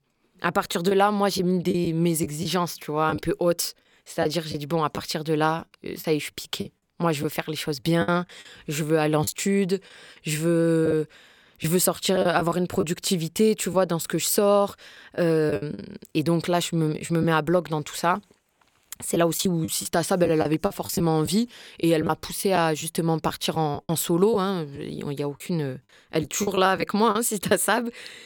à partir de là moi j'ai mis des mes exigences tu vois un peu hautes c'est-à-dire j'ai dit bon à partir de là ça y est je suis piquée moi je veux faire les choses bien je veux aller en stud je veux je veux sortir, avoir une productivité, tu vois, dans ce que je sors. Euh, et donc là, je me, je me mets à bloc dans tout ça. C'est là aussi où Sista Sab elle n'avait pas forcément envie. Et elle m'a poussé à justement partir en, en solo. Hein. Il n'y a aucune... Elle est toujours là avec moi, hein, Sista Sab.